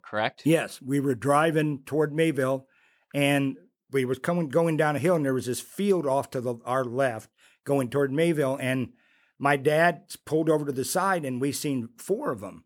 correct? Yes, we were driving toward Mayville, and we was coming going down a hill, and there was this field off to the, our left going toward Mayville, and my dad pulled over to the side, and we seen four of them